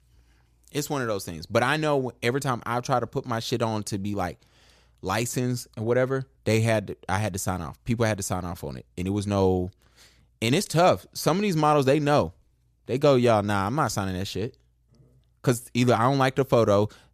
it's one of those things but i know every time i try to put my shit on to be like licensed or whatever they had to, i had to sign off people had to sign off on it and it was no and it's tough some of these models they know they go y'all nah i'm not signing that shit Cause either I don't like the photo,